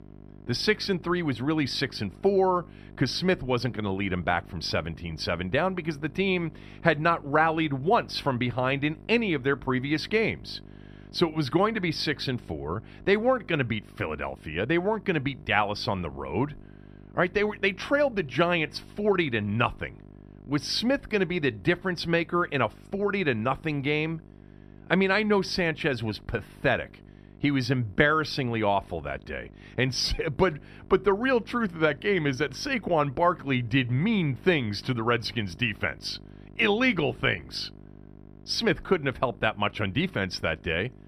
the 6 and 3 was really 6 and 4 cuz smith wasn't going to lead them back from 17-7 down because the team had not rallied once from behind in any of their previous games so it was going to be 6 and 4 they weren't going to beat philadelphia they weren't going to beat dallas on the road Right? They, were, they trailed the Giants 40 to nothing. Was Smith going to be the difference maker in a 40 to nothing game? I mean, I know Sanchez was pathetic. He was embarrassingly awful that day. And, but, but the real truth of that game is that Saquon Barkley did mean things to the Redskins' defense illegal things. Smith couldn't have helped that much on defense that day.